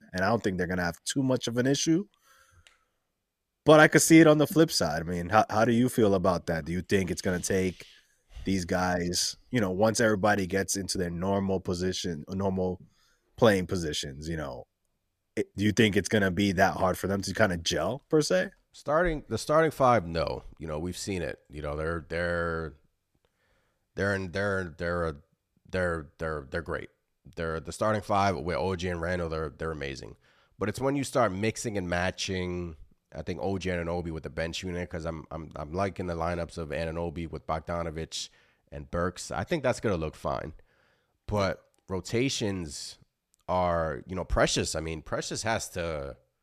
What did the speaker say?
and I don't think they're gonna have too much of an issue. but I could see it on the flip side. I mean how how do you feel about that? Do you think it's gonna take? These guys, you know, once everybody gets into their normal position, normal playing positions, you know, it, do you think it's going to be that hard for them to kind of gel, per se? Starting the starting five, no, you know, we've seen it. You know, they're they're they're in, they're they're they're they're they're great. They're the starting five with OG and Randall, they're they're amazing, but it's when you start mixing and matching. I think and Ananobi with the bench unit, because I'm, I'm, I'm liking the lineups of Ananobi with Bogdanovich and Burks. I think that's going to look fine. But rotations are, you know, precious. I mean, precious has to, he